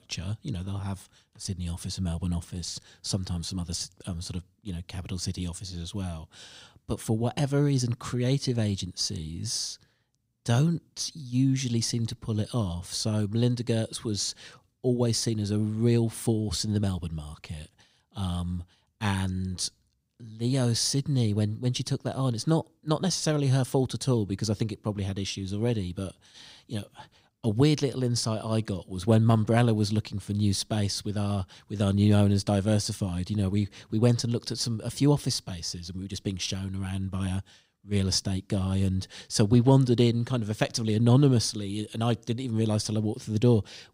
You know, they'll have a the Sydney office, a Melbourne office, sometimes some other um, sort of you know capital city offices as well. But for whatever reason, creative agencies don't usually seem to pull it off. So Melinda Gertz was always seen as a real force in the Melbourne market, um, and. Leo Sydney, when, when she took that on, it's not not necessarily her fault at all because I think it probably had issues already. But you know, a weird little insight I got was when Mumbrella was looking for new space with our with our new owners, diversified. You know, we we went and looked at some a few office spaces, and we were just being shown around by a real estate guy. And so we wandered in, kind of effectively anonymously, and I didn't even realize till I walked through the door